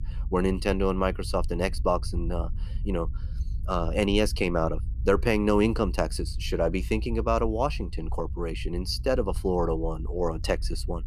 where nintendo and microsoft and xbox and uh, you know uh, nes came out of They're paying no income taxes. Should I be thinking about a Washington corporation instead of a Florida one or a Texas one?